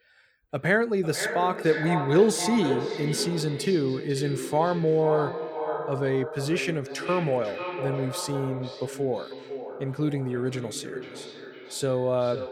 apparently the spock that we will see in season two is in far more of a position of turmoil than we've seen before including the original series so uh